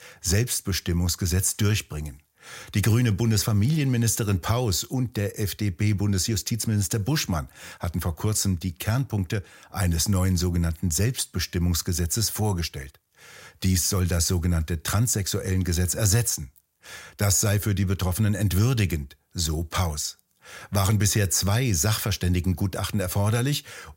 Selbstbestimmungsgesetz durchbringen, die grüne Bundesfamilienministerin Paus und der FDP-Bundesjustizminister Buschmann hatten vor kurzem die Kernpunkte eines neuen sogenannten Selbstbestimmungsgesetzes vorgestellt. Dies soll das sogenannte transsexuellen Gesetz ersetzen. Das sei für die Betroffenen entwürdigend, so Paus. Waren bisher zwei Sachverständigengutachten erforderlich,